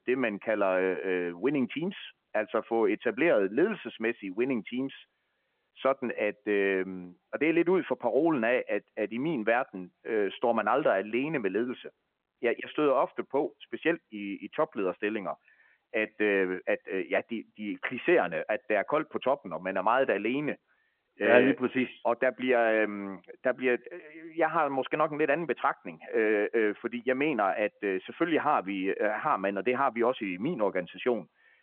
det man kalder øh, winning teams altså få etableret ledelsesmæssigt winning teams sådan at øh, og det er lidt ud for parolen af at at i min verden øh, står man aldrig alene med ledelse jeg, jeg støder ofte på specielt i, i toplederstillinger at øh, at øh, ja de de at det er koldt på toppen og man er meget alene Ja, lige præcis. Øh, og der bliver. Øh, der bliver øh, jeg har måske nok en lidt anden betragtning, øh, øh, fordi jeg mener, at øh, selvfølgelig har vi øh, har man, og det har vi også i min organisation,